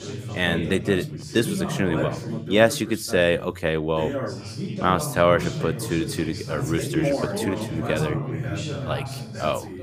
and they did it. This was extremely well. Yes, you could say, okay, well, Miles Tower should put two to two together. Uh, Rooster should put two to two together. Like,